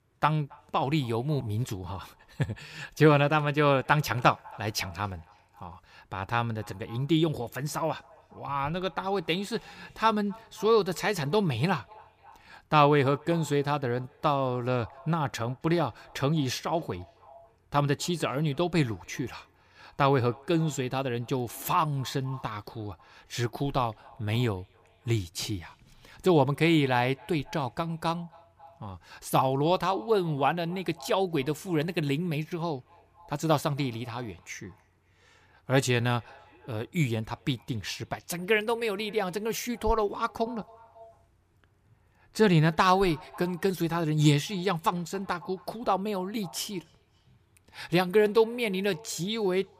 、当暴力游牧民族哈、哦，结果呢，他们就当强盗来抢他们。啊、哦，把他们的整个营地用火焚烧啊！哇，那个大卫等于是他们所有的财产都没了。大卫和跟随他的人到了那城，不料城已烧毁，他们的妻子儿女都被掳去了。大卫和跟随他的人就放声大哭啊，直哭到没有力气呀、啊。这我们可以来对照刚刚啊，扫罗他问完了那个交鬼的妇人那个灵媒之后，他知道上帝离他远去。而且呢，呃，预言他必定失败，整个人都没有力量，整个虚脱了，挖空了。这里呢，大卫跟跟随他的人也是一样，放声大哭，哭到没有力气了。两个人都面临了极为